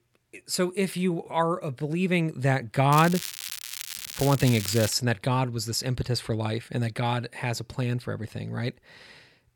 so if you are believing that God. For one thing, exists, and that God was this impetus for life, and that God has a plan for everything, right?